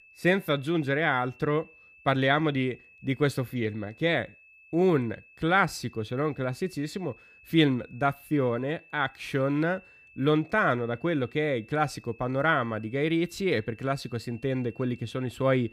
Senza aggiungere altro, parliamo di, di questo film, che è un classico, se non classicissimo, film d'azione, action, lontano da quello che è il classico panorama di Gai Ricci, e per classico si intende quelli che sono i suoi